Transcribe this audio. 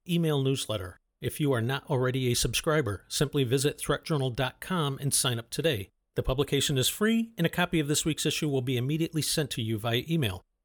email newsletter. If you are not already a subscriber, simply visit threatjournal.com and sign up today. The publication is free, and a copy of this week's issue will be immediately sent to you via email